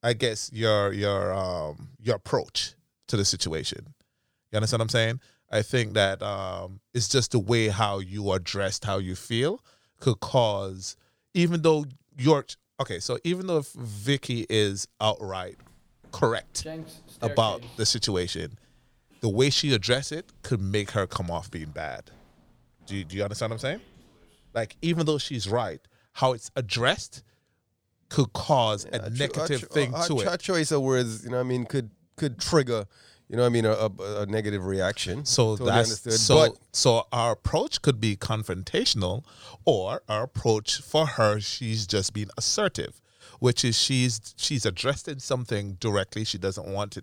I guess your your um your approach to the situation. You understand what I'm saying? I think that um it's just the way how you are dressed, how you feel, could cause even though your okay, so even though Vicky is outright correct about the situation, the way she addressed it could make her come off being bad. Do you, do you understand what i'm saying like even though she's right how it's addressed could cause yeah, a cho- negative cho- thing o- to o- it A choice of words you know what i mean could, could trigger you know what i mean a, a, a negative reaction so totally that's understood. so but- so our approach could be confrontational or our approach for her she's just being assertive which is she's she's addressed something directly she doesn't want